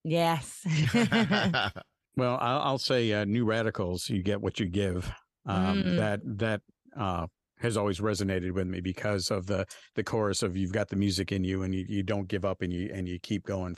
Yes. well, I'll say uh, new radicals. You get what you give, um, mm-hmm. that, that, uh, has always resonated with me because of the the chorus of "You've got the music in you, and you, you don't give up, and you and you keep going